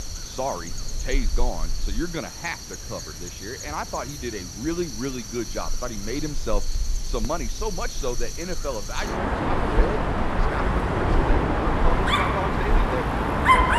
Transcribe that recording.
sorry, Tay's gone. So you're gonna have to cover this year. And I thought he did a really, really good job. I thought he made himself some money so much so that NFL evaluators, I've read scouting reports that weren't published by Dogs Daily that you know,